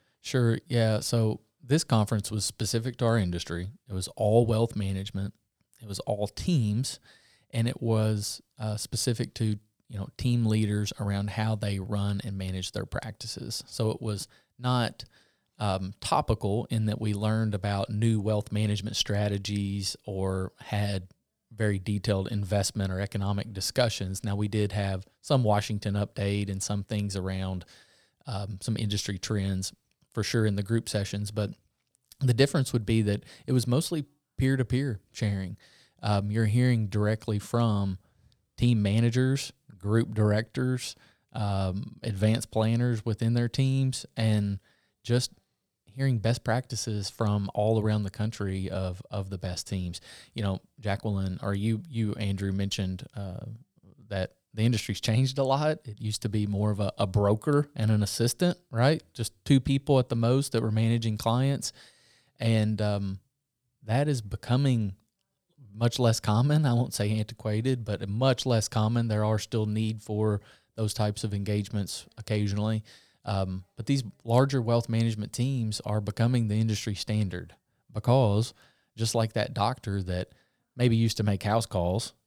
Sure. Yeah. So, this conference was specific to our industry, it was all wealth management, it was all teams and it was uh, specific to you know team leaders around how they run and manage their practices so it was not um, topical in that we learned about new wealth management strategies or had very detailed investment or economic discussions now we did have some washington update and some things around um, some industry trends for sure in the group sessions but the difference would be that it was mostly peer-to-peer sharing um, you're hearing directly from team managers, group directors, um, advanced planners within their teams and just hearing best practices from all around the country of of the best teams you know Jacqueline are you you Andrew mentioned uh, that the industry's changed a lot it used to be more of a, a broker and an assistant right just two people at the most that were managing clients and um, that is becoming, much less common, I won't say antiquated, but much less common. There are still need for those types of engagements occasionally, um, but these larger wealth management teams are becoming the industry standard because, just like that doctor that maybe used to make house calls